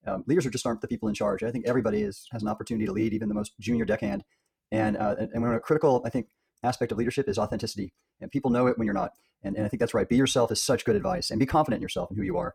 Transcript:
um, leaders are just aren't the people in charge. I think everybody is, has an opportunity to lead even the most junior deckhand. And, uh, and, and when a critical, I think, aspect of leadership is authenticity and people know it when you're not. And, and I think that's right. Be yourself is such good advice and be confident in yourself and who you are.